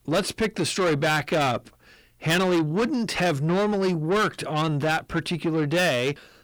Let's pick the story back up. Hannah Lee wouldn't have normally worked on that particular day,